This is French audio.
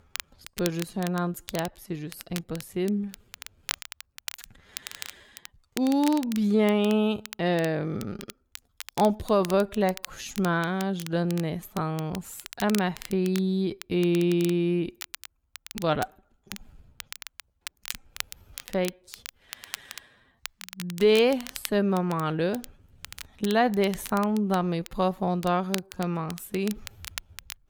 pas juste un handicap, c'est juste impossible. Ou bien, euh, on provoque l'accouchement, je donne naissance à ma fille et voilà. Fait que dès ce moment-là, la descente dans mes profondeurs a commencé.